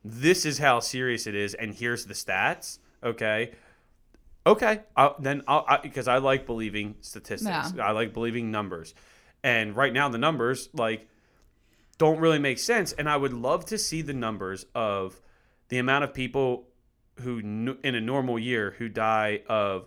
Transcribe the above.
this is how serious it is and here's the stats, okay, okay. I'll, then I'll, i because I like believing statistics. Yeah. I like believing numbers. And right now the numbers like don't really make sense. And I would love to see the numbers of the amount of people who in a normal year who die of